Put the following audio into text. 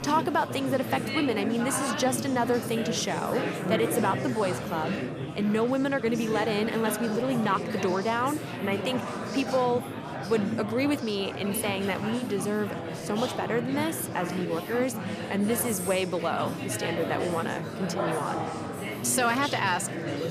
Talk about things that affect women. I mean, this is just another thing to show that it's about the boys' club and no women are going to be let in unless we literally knock the door down. And I think people would agree with me in saying that we deserve so much better than this as New Yorkers. And this is way below the standard that we want to continue on. So I have to ask